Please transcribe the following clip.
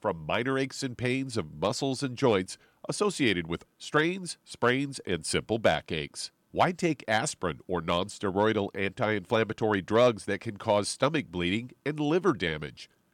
from minor aches and pains of muscles and joints associated with strains, sprains, and simple backaches. Why take aspirin or non steroidal anti inflammatory drugs that can cause stomach bleeding and liver damage?